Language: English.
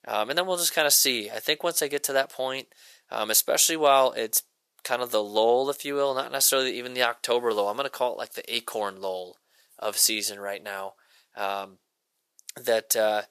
Um and then we'll just kind of see. I think once I get to that point, um especially while it's kind of the lull, if you will, not necessarily even the October lull. I'm gonna call it like the acorn lull of season right now. Um that